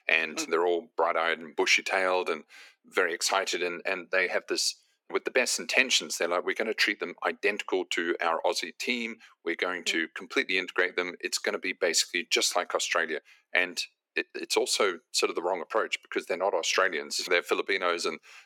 And mm. they're all bright eyed and bushy tailed and very excited. And, and they have this with the best intentions. They're like, we're going to treat them identical to our Aussie team. We're going mm. to completely integrate them. It's going to be basically just like Australia. And it, it's also sort of the wrong approach because they're not Australians. they're Filipinos and